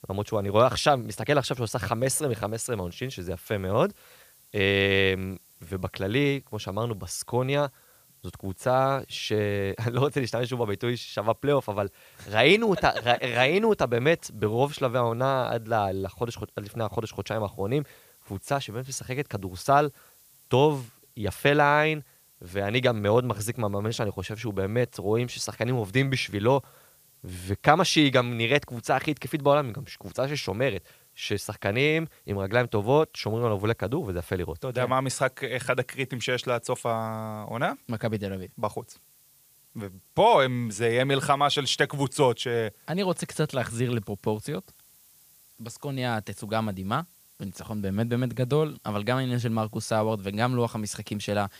למרות שאני רואה עכשיו, מסתכל עכשיו שהוא עושה 15 מ-15 מעונשין, שזה יפה מאוד, ובכללי, כמו שאמרנו, בסקוניה. זאת קבוצה שאני לא רוצה להשתמש שוב בביטוי ששווה פלייאוף, אבל ראינו אותה, ראינו אותה באמת ברוב שלבי העונה עד, לחודש, עד לפני החודש-חודשיים חודש, האחרונים. קבוצה שבאמת משחקת כדורסל טוב, יפה לעין, ואני גם מאוד מחזיק מהמאמן שלה, אני חושב שהוא באמת רואים ששחקנים עובדים בשבילו, וכמה שהיא גם נראית קבוצה הכי התקפית בעולם, היא גם קבוצה ששומרת. ששחקנים עם רגליים טובות שומרים על רבולי כדור וזה יפה לראות. אתה יודע yeah. מה המשחק, אחד הקריטים שיש לה עד צופה... סוף העונה? מכבי תל אביב. בחוץ. ופה הם... זה יהיה מלחמה של שתי קבוצות ש... אני רוצה קצת להחזיר לפרופורציות. בסקון נהיה תצוגה מדהימה, וניצחון באמת באמת גדול, אבל גם העניין של מרקוס האווארד וגם לוח המשחקים שלה,